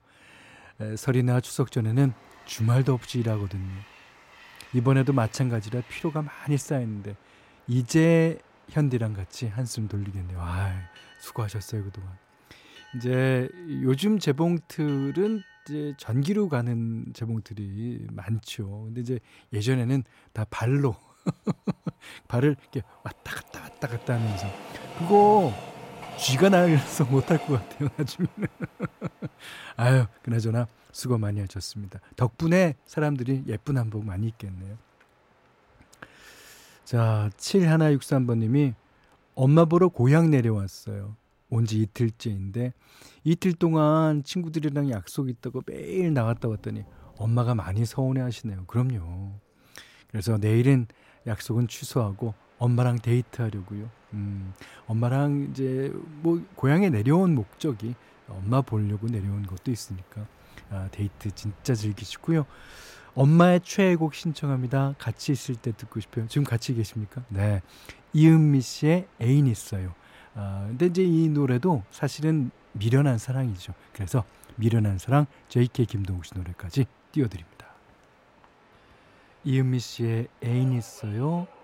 설이나 추석 전에는 주말도 없이 일하거든요. 이번에도 마찬가지라 피로가 많이 쌓였는데, 이제 현디랑 같이 한숨 돌리겠네요. 아 수고하셨어요, 그동안. 이제 요즘 재봉틀은 이제 전기로 가는 재봉틀이 많죠. 근데 이제 예전에는 다 발로 발을 이렇게 왔다 갔다 왔다 갔다 하면서 그거 쥐가 나려서 못할것 같아요. 나중에. 아유, 그나저나 수고 많이 하셨습니다. 덕분에 사람들이 예쁜 한복 많이 입겠네요. 자, 7하나 63번 님이 엄마 보러 고향 내려왔어요. 온지 이틀째인데, 이틀 동안 친구들이랑 약속 있다고 매일 나갔다 왔더니 엄마가 많이 서운해 하시네요. 그럼요. 그래서 내일은 약속은 취소하고, 엄마랑 데이트하려고요 음, 엄마랑 이제, 뭐, 고향에 내려온 목적이 엄마 보려고 내려온 것도 있으니까, 아, 데이트 진짜 즐기시고요 엄마의 최애곡 신청합니다. 같이 있을 때 듣고 싶어요. 지금 같이 계십니까? 네. 이은미 씨의 애인 있어요. 아, 근데 이제 이 노래도 사실은 미련한 사랑이죠. 그래서 미련한 사랑, JK 김동욱 씨 노래까지 띄워드립니다. 이은미 씨의 애인 있어요.